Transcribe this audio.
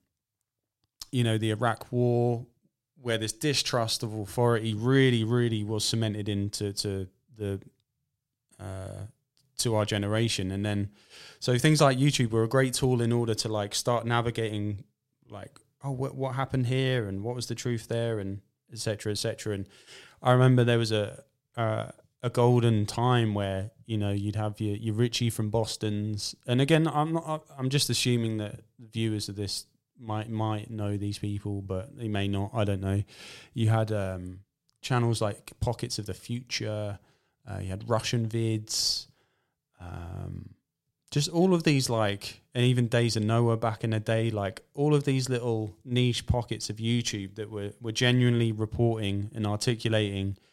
you know, the Iraq War, where this distrust of authority really, really was cemented into to the uh, to our generation and then so things like YouTube were a great tool in order to like start navigating like oh wh- what happened here and what was the truth there and et cetera et cetera and I remember there was a uh, a golden time where you know you'd have your your Richie from Boston's and again I'm not I'm just assuming that viewers of this might might know these people but they may not. I don't know. You had um channels like Pockets of the Future uh, you had Russian vids, um, just all of these like, and even Days of Noah back in the day. Like all of these little niche pockets of YouTube that were, were genuinely reporting and articulating